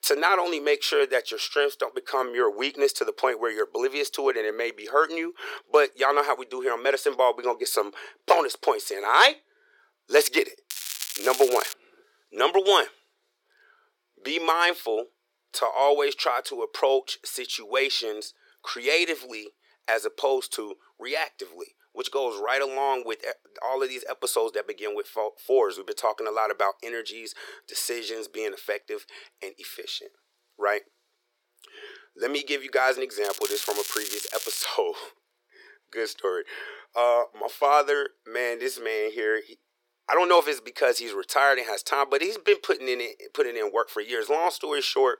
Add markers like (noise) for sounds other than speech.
to not only make sure that your strengths don't become your weakness to the point where you're oblivious to it and it may be hurting you, but y'all know how we do here on Medicine Ball. We're gonna get some bonus points in, all right? Let's get it. Number one. Number one, be mindful to always try to approach situations creatively as opposed to reactively which goes right along with all of these episodes that begin with fours we've been talking a lot about energies decisions being effective and efficient right let me give you guys an example this is from a previous episode (laughs) good story uh my father man this man here he, I don't know if it's because he's retired and has time but he's been putting in it putting in work for years long story short